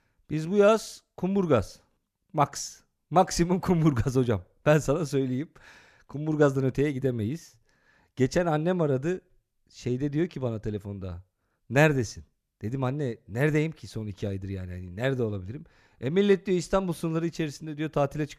Biz bu yaz kumburgaz. Max. Maksimum kumburgaz hocam. Ben sana söyleyeyim. Kumburgaz'dan öteye gidemeyiz. Geçen annem aradı. Şeyde diyor ki bana telefonda. Neredesin? Dedim anne neredeyim ki son iki aydır yani. yani nerede olabilirim? E millet diyor İstanbul sınırları içerisinde diyor tatile